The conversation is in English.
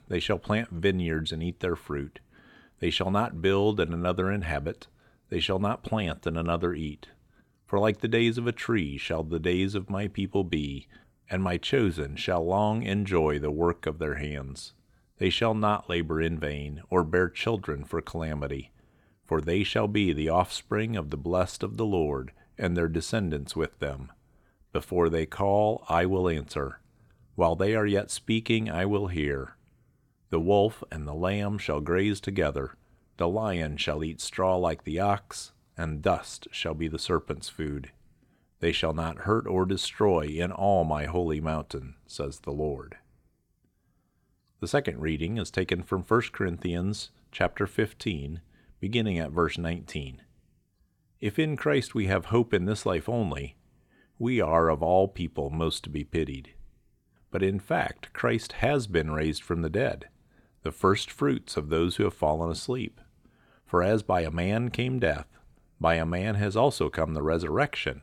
They shall plant vineyards and eat their fruit. They shall not build and another inhabit. They shall not plant and another eat. For like the days of a tree shall the days of my people be, and my chosen shall long enjoy the work of their hands. They shall not labor in vain, or bear children for calamity. For they shall be the offspring of the blessed of the Lord, and their descendants with them. Before they call, I will answer. While they are yet speaking I will hear the wolf and the lamb shall graze together the lion shall eat straw like the ox and dust shall be the serpent's food they shall not hurt or destroy in all my holy mountain says the Lord The second reading is taken from 1 Corinthians chapter 15 beginning at verse 19 If in Christ we have hope in this life only we are of all people most to be pitied but in fact, Christ has been raised from the dead, the first fruits of those who have fallen asleep. For as by a man came death, by a man has also come the resurrection